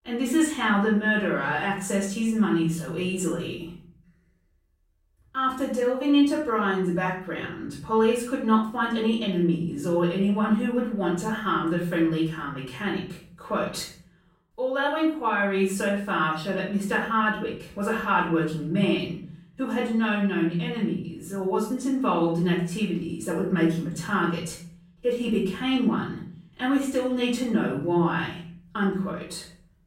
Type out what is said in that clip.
and this is how the murderer accessed his money so easily. After delving into Brian’s background, police could not find any enemies or anyone who would want to harm the friendly car mechanic. Quote, All our inquiries so far show that Mr Hardwick was a hard-working man who had no known enemies or wasn’t involved in activities that would make him a target. Yet he became one, and we still need to know why. Unquote.